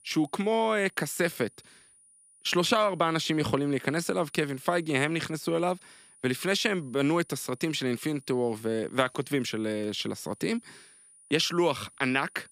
שהוא כמו כספת. שלושה-ארבעה או אנשים יכולים להיכנס אליו, קווין פייגי, הם נכנסו אליו, ולפני שהם בנו את הסרטים של Infinity War ו... והכותבים של, של הסרטים, יש לוח ענק